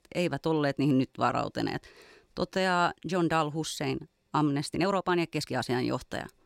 eivät olleet niihin nyt varautuneet, toteaa John Dal Hussein, Amnestin Euroopan ja Keski-Aasian johtaja.